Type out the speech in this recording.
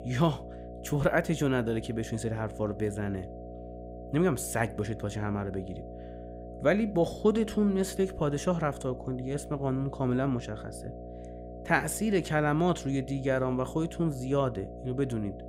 یا جرأتشو نداره که بهشون سری حرفا رو بزنه نمیگم سگ باشید پاچه همه رو بگیرید ولی با خودتون مثل یک پادشاه رفتار کنید اسم قانون کاملا مشخصه تأثیر کلمات روی دیگران و خودتون زیاده اینو بدونید